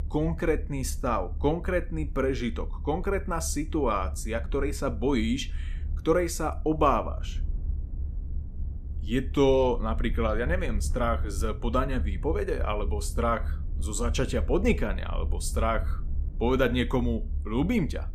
konkrétny stav, konkrétny prežitok, konkrétna situácia, ktorej sa bojíš, ktorej sa obáváš. Je to napríklad, ja neviem, strach z podania výpovede, alebo strach zo začatia podnikania, alebo strach povedať niekomu, ľúbim ťa,